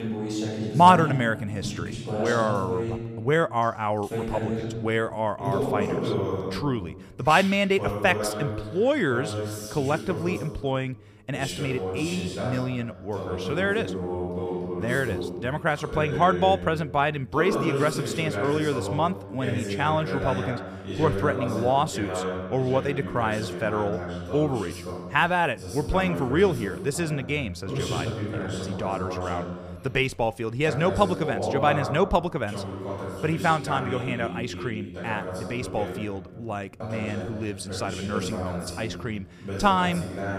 modern American history. Where are our, where are our Republicans? Where are our fighters? Truly, the Biden mandate affects employers collectively employing an estimated 80 million workers. So there it is. There it is. The Democrats are playing hardball. President Biden embraced the aggressive stance earlier this month when he challenged Republicans who are threatening lawsuits over what they decry as federal overreach. Have at it. We're playing for real here. This isn't a game, says Joe Biden. Yeah, as he daughters around the baseball field. He has no public events. Joe Biden has no public events, but he found time to go hand out ice cream at the baseball field like a man who lives inside of a nursing home. It's ice cream time.